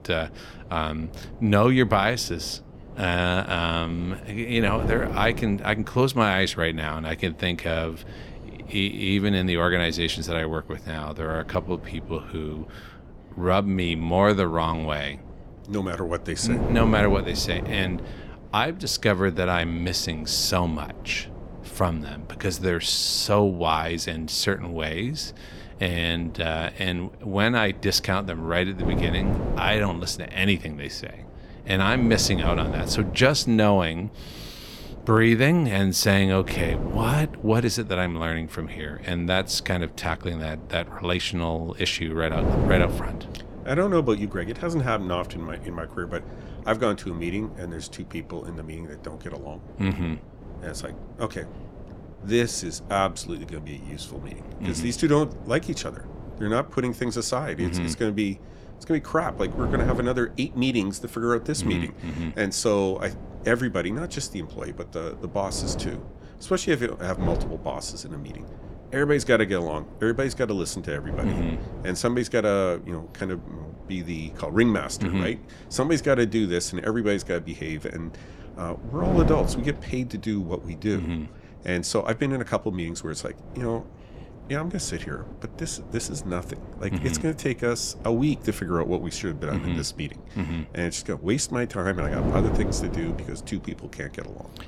uh, um, know your biases. Uh, um, you know, there, I can, I can close my eyes right now and I can think of e- even in the organizations that I work with now, there are a couple of people who rub me more the wrong way. No matter what they say no matter what they say, and I've discovered that I'm missing so much from them because they're so wise in certain ways and uh, and when I discount them right at the beginning, I don't listen to anything they say, and I'm missing out on that so just knowing breathing and saying, okay what what is it that I'm learning from here and that's kind of tackling that, that relational issue right out right out front. I don't know about you, Greg. It hasn't happened often in my in my career, but I've gone to a meeting and there's two people in the meeting that don't get along, mm-hmm. and it's like, okay, this is absolutely going to be a useful meeting because mm-hmm. these two don't like each other. They're not putting things aside. It's, mm-hmm. it's going to be it's going to be crap. Like we're going to have another eight meetings to figure out this mm-hmm. meeting, mm-hmm. and so I everybody, not just the employee, but the the bosses too, especially if you have multiple bosses in a meeting. Everybody's got to get along. Everybody's got to listen to everybody. Mm-hmm. And somebody's got to, you know, kind of you know, be the call ringmaster, mm-hmm. right? Somebody's got to do this and everybody's got to behave. And uh, we're all adults. We get paid to do what we do. Mm-hmm. And so I've been in a couple of meetings where it's like, you know, yeah, I'm gonna sit here, but this this is nothing. Like mm-hmm. it's gonna take us a week to figure out what we should have been in mm-hmm. this meeting, mm-hmm. and it's just gonna waste my time. And I got other things to do because two people can't get along.